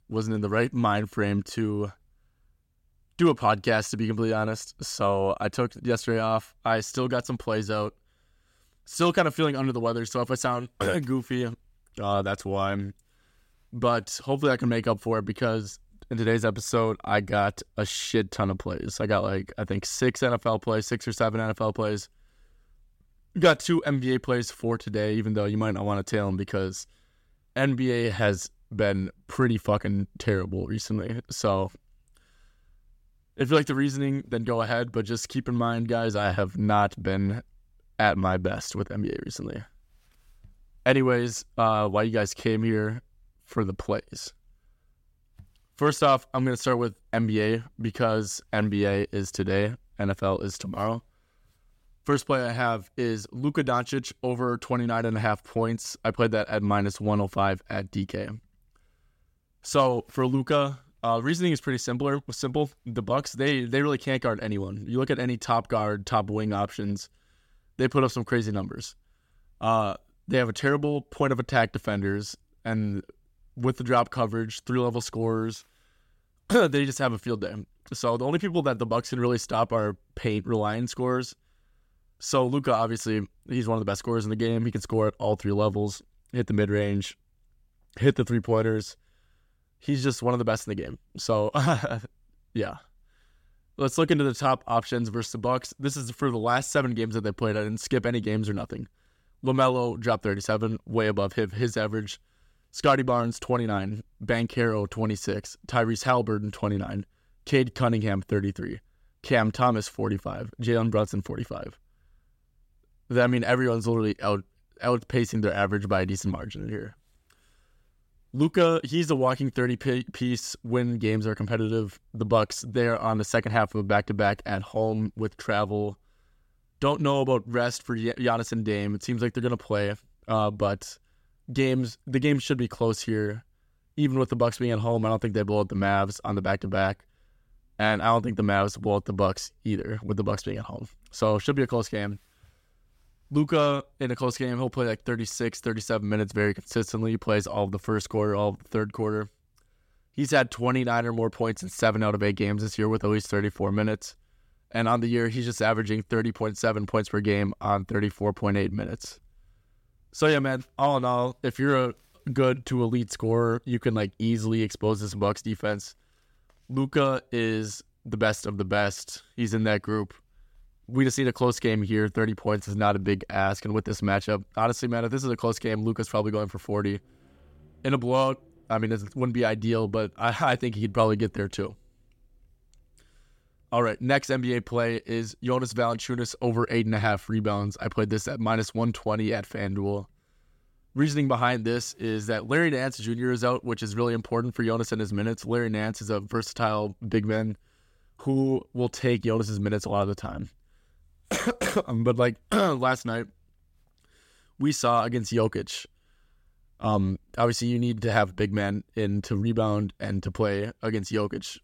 wasn't in the right mind frame to do a podcast to be completely honest so i took yesterday off i still got some plays out still kind of feeling under the weather so if i sound okay. goofy uh, that's why i'm but hopefully i can make up for it because in today's episode, I got a shit ton of plays. I got like I think six NFL plays, six or seven NFL plays. Got two NBA plays for today. Even though you might not want to tell them because NBA has been pretty fucking terrible recently. So, if you like the reasoning, then go ahead. But just keep in mind, guys, I have not been at my best with NBA recently. Anyways, uh why you guys came here for the plays? First off, I'm gonna start with NBA because NBA is today, NFL is tomorrow. First play I have is Luka Doncic over 29 and a half points. I played that at minus 105 at DK. So for Luka, uh, reasoning is pretty simple. Simple, the Bucks they they really can't guard anyone. You look at any top guard, top wing options, they put up some crazy numbers. Uh, they have a terrible point of attack defenders and. With the drop coverage, three level scorers, they just have a field day. So, the only people that the Bucks can really stop are paint reliant scorers. So, Luca, obviously, he's one of the best scorers in the game. He can score at all three levels, hit the mid range, hit the three pointers. He's just one of the best in the game. So, yeah. Let's look into the top options versus the Bucs. This is for the last seven games that they played. I didn't skip any games or nothing. LaMelo dropped 37, way above his average. Scotty Barnes, 29. Bankaro, 26. Tyrese Halburton, 29. Cade Cunningham, 33. Cam Thomas, 45. Jalen Brunson, 45. I mean, everyone's literally out, outpacing their average by a decent margin here. Luca, he's a walking 30 piece when games are competitive. The Bucks they're on the second half of a back to back at home with travel. Don't know about rest for Giannis and Dame. It seems like they're going to play, uh, but. Games the game should be close here, even with the Bucks being at home. I don't think they blow out the Mavs on the back to back, and I don't think the Mavs blow out the Bucks either, with the Bucks being at home. So it should be a close game. Luca in a close game, he'll play like 36, 37 minutes very consistently. He plays all of the first quarter, all of the third quarter. He's had 29 or more points in seven out of eight games this year, with at least 34 minutes, and on the year he's just averaging 30.7 points per game on 34.8 minutes. So yeah, man. All in all, if you're a good to elite scorer, you can like easily expose this Bucks defense. Luca is the best of the best. He's in that group. We just need a close game here. Thirty points is not a big ask. And with this matchup, honestly, man, if this is a close game, Luca's probably going for forty. In a blowout, I mean, it wouldn't be ideal, but I, I think he would probably get there too. All right, next NBA play is Jonas Valanciunas over eight and a half rebounds. I played this at minus 120 at FanDuel. Reasoning behind this is that Larry Nance Jr. is out, which is really important for Jonas and his minutes. Larry Nance is a versatile big man who will take Jonas's minutes a lot of the time. but like last night, we saw against Jokic. Um, obviously, you need to have big man in to rebound and to play against Jokic.